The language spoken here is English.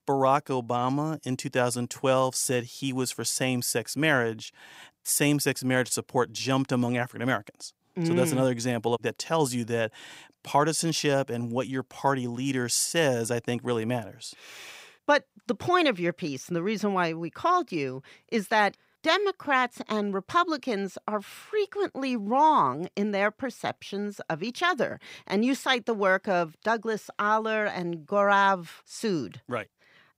Barack Obama in 2012 said he was for same-sex marriage. Same-sex marriage support jumped among African Americans, mm-hmm. so that's another example of, that tells you that partisanship and what your party leader says, I think, really matters. But the point of your piece and the reason why we called you is that Democrats and Republicans are frequently wrong in their perceptions of each other. And you cite the work of Douglas Aller and Gorav Sood. Right.